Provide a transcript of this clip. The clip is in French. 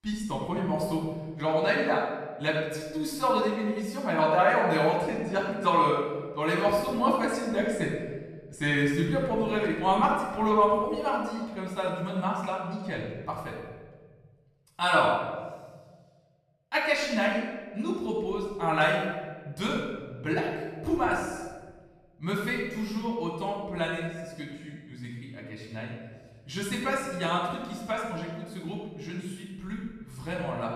piste en premier morceau. Genre, on a eu la, la petite douceur de début d'émission, mais alors derrière, on est rentré direct dans le dans les morceaux moins faciles d'accès. C'est, c'est bien pour nous rêver. Et pour un mardi, pour le, un premier mardi, comme ça, du mois de mars, là, nickel. Parfait. Alors, Akashinaï nous propose un live de Black Pumas. Me fait toujours autant planer, c'est ce que tu nous écris, Akashinai. Je sais pas, il si... y a un truc qui se passe quand j'écoute ce groupe. Je ne suis plus vraiment là.